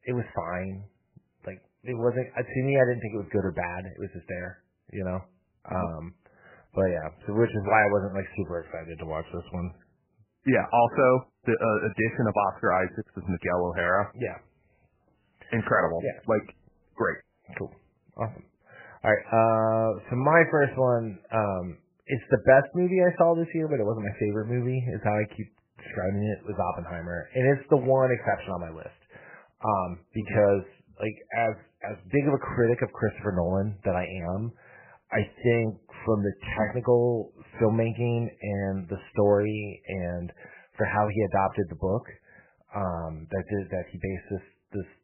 it was fine like it wasn't to me i didn't think it was good or bad it was just there you know mm-hmm. um but yeah so which is why i wasn't like super excited to watch this one yeah also the uh, addition of oscar isaacs is miguel o'hara yeah incredible yeah. like great cool awesome all right. Uh, so my first one um, it's the best movie I saw this year, but it wasn't my favorite movie. Is how I keep describing it was Oppenheimer, and it's the one exception on my list um, because, mm-hmm. like, as as big of a critic of Christopher Nolan that I am, I think from the technical filmmaking and the story, and for how he adopted the book um, that the, that he based this this